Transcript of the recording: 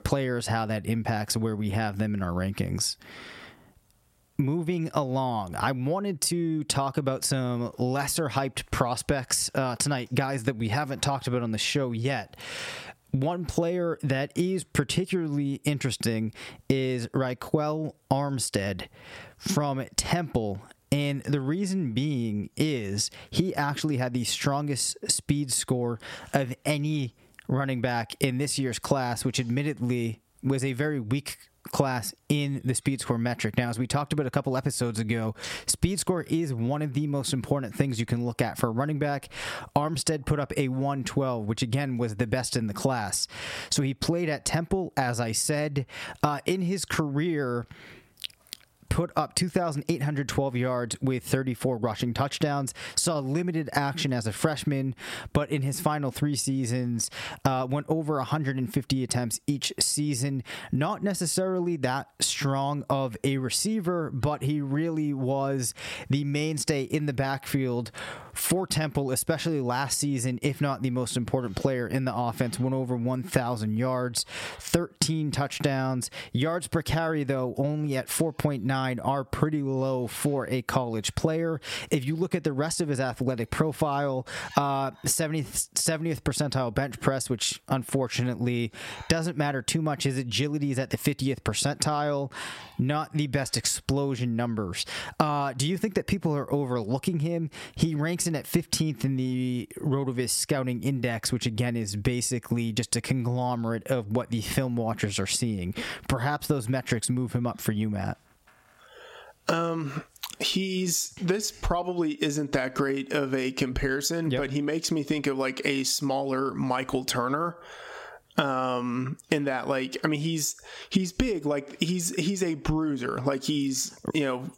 players, how that impacts where we have them in our rankings. Moving along, I wanted to talk about some lesser hyped prospects uh, tonight, guys that we haven't talked about on the show yet. One player that is particularly interesting is Raquel Armstead from Temple. And the reason being is he actually had the strongest speed score of any running back in this year's class, which admittedly was a very weak class in the speed score metric. Now, as we talked about a couple episodes ago, speed score is one of the most important things you can look at for a running back. Armstead put up a 112, which again was the best in the class. So he played at Temple, as I said, uh, in his career. Put up 2,812 yards with 34 rushing touchdowns. Saw limited action as a freshman, but in his final three seasons, uh, went over 150 attempts each season. Not necessarily that strong of a receiver, but he really was the mainstay in the backfield for Temple, especially last season. If not the most important player in the offense, went over 1,000 yards. 13 touchdowns. Yards per carry, though, only at 4.9 are pretty low for a college player. If you look at the rest of his athletic profile, uh, 70th, 70th percentile bench press, which unfortunately doesn't matter too much. His agility is at the 50th percentile. Not the best explosion numbers. Uh, do you think that people are overlooking him? He ranks in at fifteenth in the Rotovis Scouting Index, which again is basically just a conglomerate of what the film watchers are seeing. Perhaps those metrics move him up for you, Matt. Um, he's this probably isn't that great of a comparison, yep. but he makes me think of like a smaller Michael Turner. Um, in that like, I mean, he's he's big like he's he's a bruiser like he's you know 511